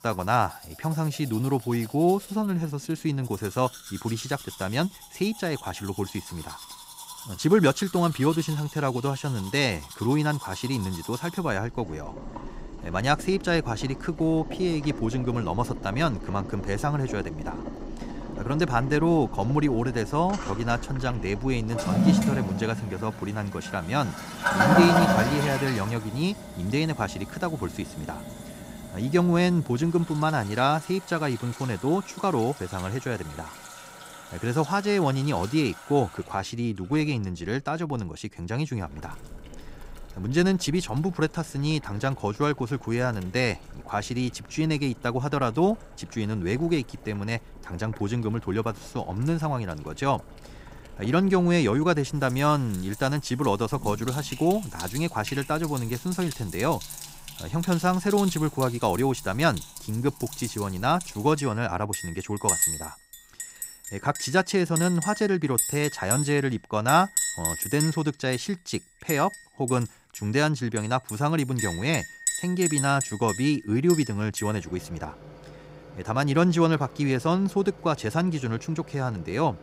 평상시 눈으로 보이고 수선을 해서 쓸수 있는 곳에서 이 불이 시작됐다면 세입자의 과실로 볼수 있습니다. 집을 며칠 동안 비워두신 상태라고도 하셨는데 그로 인한 과실이 있는지도 살펴봐야 할 거고요. 만약 세입자의 과실이 크고 피해액이 보증금을 넘어섰다면 그만큼 배상을 해줘야 됩니다. 그런데 반대로 건물이 오래돼서 벽이나 천장 내부에 있는 전기시설에 문제가 생겨서 불이 난 것이라면 임대인이 관리해야 될 영역이니 임대인의 과실이 크다고 볼수 있습니다. 이 경우엔 보증금뿐만 아니라 세입자가 입은 손에도 추가로 배상을 해줘야 됩니다. 그래서 화재의 원인이 어디에 있고 그 과실이 누구에게 있는지를 따져보는 것이 굉장히 중요합니다. 문제는 집이 전부 불에 탔으니 당장 거주할 곳을 구해야 하는데 과실이 집주인에게 있다고 하더라도 집주인은 외국에 있기 때문에 당장 보증금을 돌려받을 수 없는 상황이라는 거죠. 이런 경우에 여유가 되신다면 일단은 집을 얻어서 거주를 하시고 나중에 과실을 따져보는 게 순서일 텐데요. 형편상 새로운 집을 구하기가 어려우시다면 긴급복지 지원이나 주거지원을 알아보시는 게 좋을 것 같습니다. 각 지자체에서는 화재를 비롯해 자연재해를 입거나 주된 소득자의 실직, 폐업 혹은 중대한 질병이나 부상을 입은 경우에 생계비나 주거비, 의료비 등을 지원해주고 있습니다. 다만 이런 지원을 받기 위해선 소득과 재산 기준을 충족해야 하는데요.